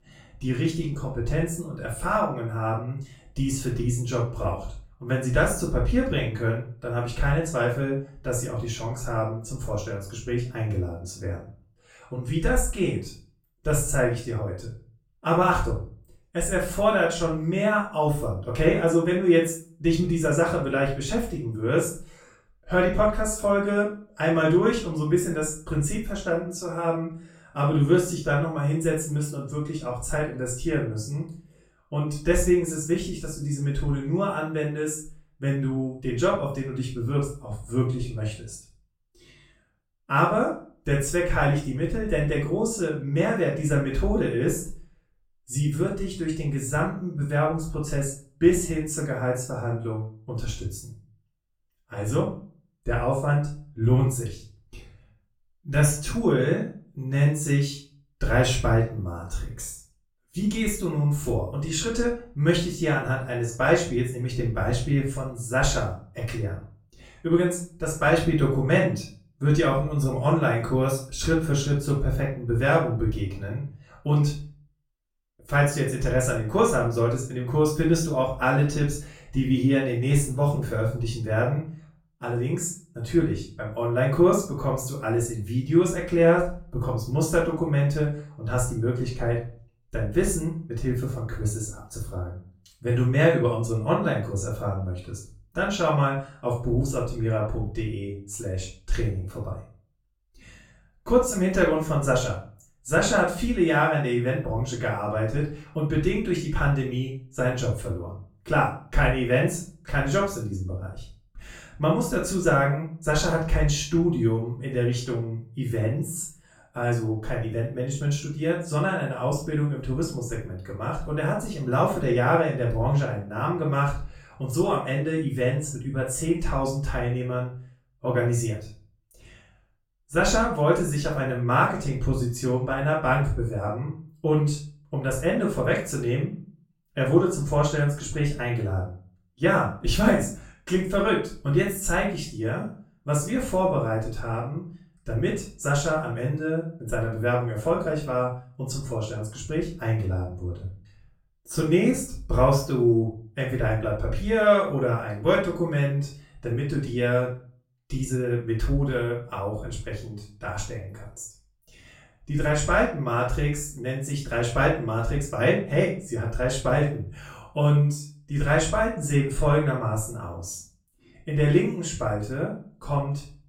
die richtigen Kompetenzen und Erfahrungen haben, die es für diesen Job braucht. Und wenn sie das zu Papier bringen können, dann habe ich keine Zweifel, dass sie auch die Chance haben, zum Vorstellungsgespräch eingeladen zu werden. Und wie das geht, das zeige ich dir heute. Aber Achtung, es erfordert schon mehr Aufwand, okay? Also wenn du jetzt dich mit dieser Sache vielleicht beschäftigen wirst, Hör die Podcast-Folge einmal durch, um so ein bisschen das Prinzip verstanden zu haben. Aber du wirst dich dann nochmal hinsetzen müssen und wirklich auch Zeit investieren müssen. Und deswegen ist es wichtig, dass du diese Methode nur anwendest, wenn du den Job, auf den du dich bewirbst, auch wirklich möchtest. Aber der Zweck heiligt die Mittel, denn der große Mehrwert dieser Methode ist, sie wird dich durch den gesamten Bewerbungsprozess bis hin zur Gehaltsverhandlung unterstützen. Also, der Aufwand lohnt sich. Das Tool nennt sich Dreispaltenmatrix. Wie gehst du nun vor? Und die Schritte möchte ich dir anhand eines Beispiels, nämlich dem Beispiel von Sascha, erklären. Übrigens, das Beispiel Dokument wird dir auch in unserem Online-Kurs Schritt für Schritt zur perfekten Bewerbung begegnen. Und falls du jetzt Interesse an dem Kurs haben solltest, in dem Kurs findest du auch alle Tipps, die wir hier in den nächsten Wochen veröffentlichen werden. Allerdings, natürlich, beim Online-Kurs bekommst du alles in Videos erklärt, bekommst Musterdokumente und hast die Möglichkeit, dein Wissen mit Hilfe von Quizzes abzufragen. Wenn du mehr über unseren Online-Kurs erfahren möchtest, dann schau mal auf berufsoptimierer.de Training vorbei. Kurz zum Hintergrund von Sascha. Sascha hat viele Jahre in der Eventbranche gearbeitet und bedingt durch die Pandemie seinen Job verloren. Klar, keine Events, keine Jobs in diesem Bereich. Man muss dazu sagen, Sascha hat kein Studium in der Richtung Events, also kein Eventmanagement studiert, sondern eine Ausbildung im Tourismussegment gemacht und er hat sich im Laufe der Jahre in der Branche einen Namen gemacht und so am Ende Events mit über 10.000 Teilnehmern organisiert. Sascha wollte sich auf eine Marketingposition bei einer Bank bewerben und um das Ende vorwegzunehmen, er wurde zum Vorstellungsgespräch eingeladen. Ja, ich weiß, klingt verrückt. Und jetzt zeige ich dir, was wir vorbereitet haben, damit Sascha am Ende mit seiner Bewerbung erfolgreich war und zum Vorstellungsgespräch eingeladen wurde. Zunächst brauchst du entweder ein Blatt Papier oder ein Word-Dokument, damit du dir diese Methode auch entsprechend darstellen kannst. Die Drei-Spalten-Matrix nennt sich Drei-Spalten-Matrix, weil, hey, sie hat drei Spalten und die drei Spalten sehen folgendermaßen aus. In der linken Spalte kommt